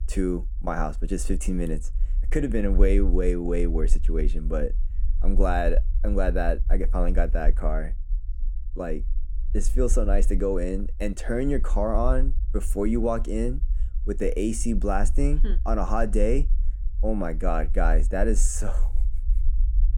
to my house, but just 15 minutes. It could have been a way, way, way worse situation. But I'm glad I'm glad that I finally got that car. Like. It feels so nice to go in and turn your car on before you walk in with the AC blasting mm-hmm. on a hot day. Oh my God, guys, that is so.